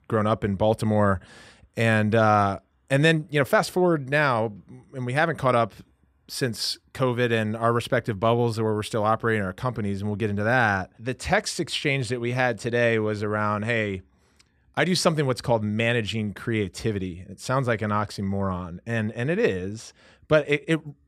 grown up in Baltimore, and uh, and then you know fast forward now, and we haven't caught up since COVID, and our respective bubbles where we're still operating our companies, and we'll get into that. The text exchange that we had today was around, hey, I do something what's called managing creativity. It sounds like an oxymoron, and and it is, but it, it